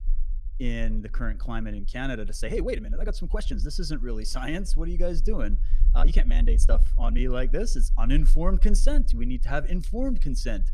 in the current climate in Canada to say, Hey, wait a minute, I got some questions. This isn't really science. What are you guys doing? Uh, you can't mandate stuff on me like this it's uninformed consent we need to have informed consent